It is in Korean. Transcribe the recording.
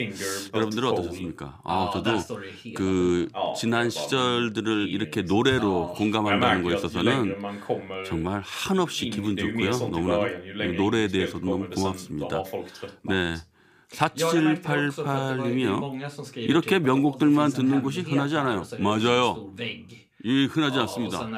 여러분들은 어떠셨습니까? 아, 저도 그 지난 시절들을 이렇게 노래로 공감한다는 거에 있어서는 정말 한없이 기분 좋고요. 너무나도 노래에 대해서도 너무 고맙습니다. 네. 4788 님이요. 이렇게 명곡들만 듣는 곳이 흔하지 않아요. 맞아요. 이 흔하지 않습니다.